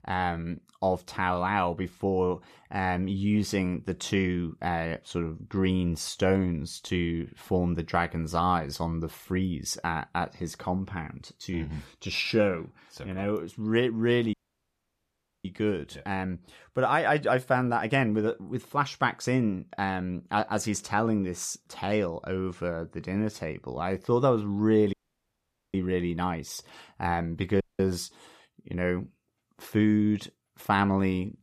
um, of Tao Lao before, um, using the two, uh, sort of green stones to form the dragon's eyes on the frieze at, at his compound to, mm-hmm. to show, so you cool. know, it was really, really good. Yeah. Um, but I, I, I, found that again with, a, with flashbacks in, um, as he's telling this tale over the dinner table, I thought that was really, really nice. Um, because, you know, food, family